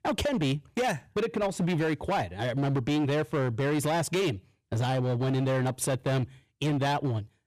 How well, can be. Yeah. But it can also be very quiet. I remember being there for Barry's last game as Iowa went in there and upset them in that one.